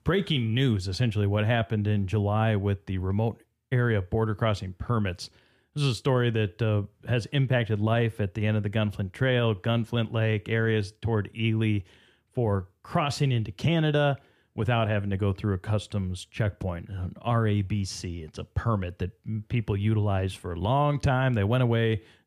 breaking news essentially, what happened in July with the remote area border crossing permits. This is a story that uh, has impacted life at the end of the Gunflint Trail, Gunflint Lake, areas toward Ely for crossing into Canada without having to go through a customs checkpoint, an RABC. It's a permit that people utilized for a long time. They went away